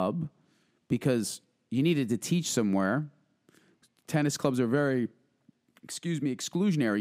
because you needed to teach somewhere. Tennis clubs are very, excuse me, exclusionary.